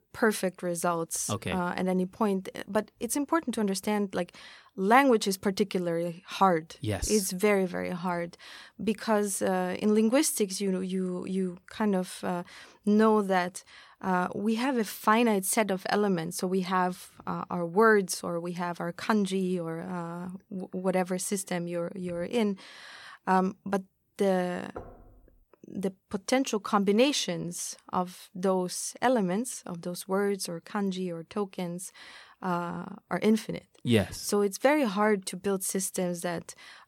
perfect results okay. uh, at any point but it's important to understand like language is particularly hard yes it's very very hard because uh, in linguistics you know you you kind of uh, know that uh, we have a finite set of elements, so we have uh, our words or we have our kanji or uh, w- whatever system you're you're in. Um, but the the potential combinations of those elements, of those words or kanji or tokens, uh, are infinite. Yes. So it's very hard to build systems that